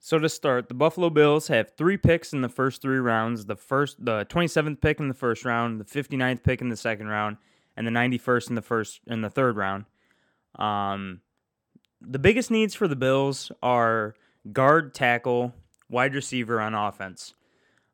so to start the buffalo bills have three picks in the first three rounds the first the 27th pick in the first round the 59th pick in the second round and the 91st in the first in the third round um the biggest needs for the Bills are guard, tackle, wide receiver on offense.